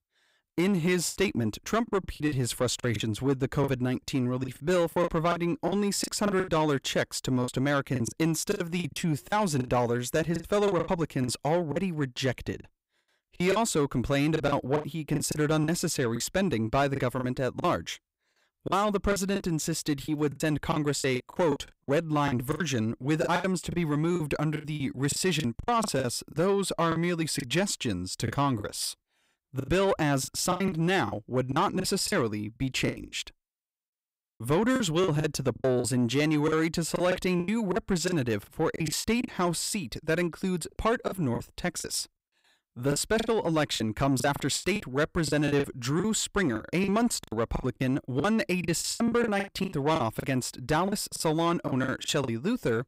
In his statement, Trump repeated his frustrations with the COVID-19 relief bill for providing only $600 checks to most Americans instead of the $2,000 that his fellow Republicans already rejected. He also complained about what he considered unnecessary spending by the government at large. While the president insisted he would send Congress a, quote, redlined version with items to be removed under the rescission process, those are merely suggestions to Congress. The bill as signed now would not necessarily be changed. Voters will head to the polls in January to select a new representative for a state house seat that includes part of North Texas. The special election comes after state representative Drew Springer, a Münster Republican, won a December 19th runoff against Dallas salon owner Shelley Luther